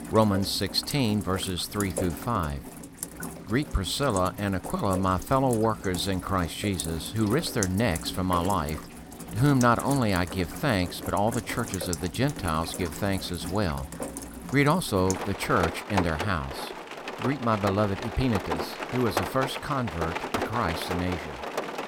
romans 16 verses 3 through 5 Greet Priscilla and Aquila, my fellow workers in Christ Jesus, who risk their necks for my life; to whom not only I give thanks, but all the churches of the Gentiles give thanks as well. Greet also the church in their house. Greet my beloved Epinetus, who was the first convert to Christ in Asia.